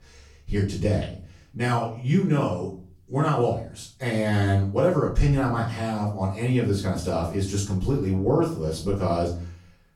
here today. Now, you know, we're not lawyers. And whatever opinion I might have on any of this kind of stuff is just completely worthless because